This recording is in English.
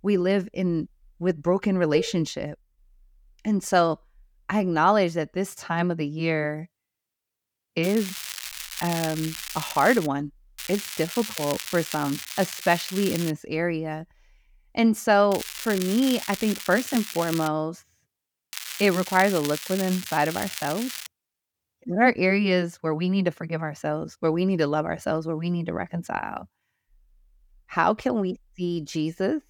we live in with broken relationship. And so I acknowledge that this time of the year is um, a hard one. It's difficult for some, especially in this area. And so for me, I think first and foremost, it requires a look within side of ourselves. There are areas where we need to forgive ourselves, where we need to love ourselves, where we need to reconcile. How can we see Jesus